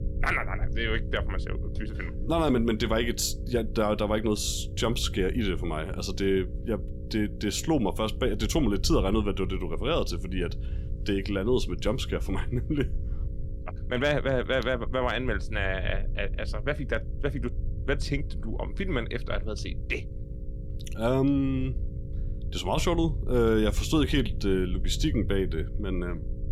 nej, nej, nej, det er jo ikke derfor, man ser ud af Nej, nej, men, men, det var ikke et, ja, der, der, var ikke noget jumpscare i det for mig. Altså, det, jeg, ja, det, det slog mig først bag. Det tog mig lidt tid at regne ud, hvad det var det, du refererede til, fordi at det ikke landede som et jumpscare for mig, nemlig. Men hvad hvad, hvad hvad hvad hvad var anmeldelsen af, af, af altså hvad fik, der, hvad fik du hvad fik du tænkte du om filmen efter at have set det? Um, det er så meget sjovt uh, Jeg forstod ikke helt uh, logistikken bag det, men